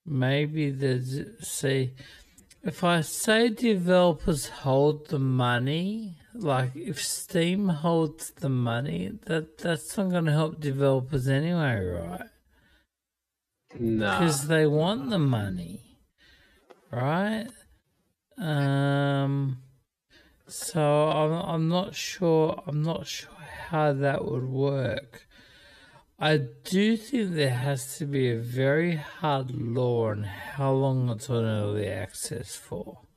maybe there's, see, if I say developers hold the money, like if Steam holds the money, that, that's not going to help developers anyway, right? No. Nah. Because they want the money, right? Um, so, I'm not, sure, I'm not sure how that would work. I do think there has to be a very hard law on how long it's on early access for.